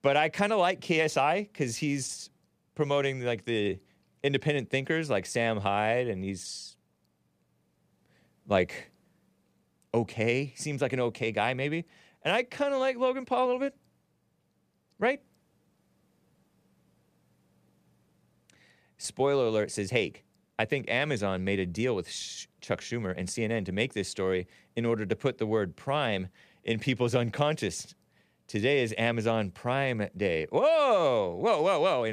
but i kind of like ksi because he's promoting like the independent thinkers like sam hyde and he's like Okay, seems like an okay guy, maybe. And I kind of like Logan Paul a little bit, right? Spoiler alert says, Hake, I think Amazon made a deal with Sh- Chuck Schumer and CNN to make this story in order to put the word prime in people's unconscious. Today is Amazon Prime Day. Whoa, whoa, whoa, whoa.